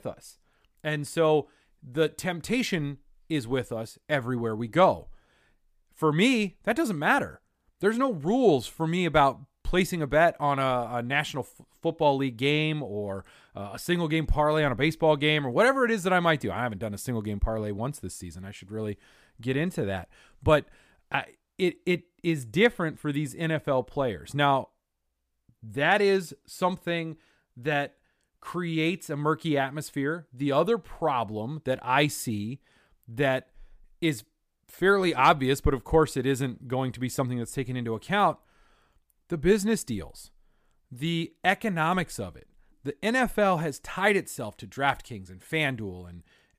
us and so the temptation is with us everywhere we go. For me, that doesn't matter. There's no rules for me about placing a bet on a, a National F- Football League game or a single game parlay on a baseball game or whatever it is that I might do. I haven't done a single game parlay once this season. I should really get into that. But I, it it is different for these NFL players. Now, that is something that creates a murky atmosphere. The other problem that I see that is fairly obvious but of course it isn't going to be something that's taken into account the business deals the economics of it the NFL has tied itself to DraftKings and FanDuel and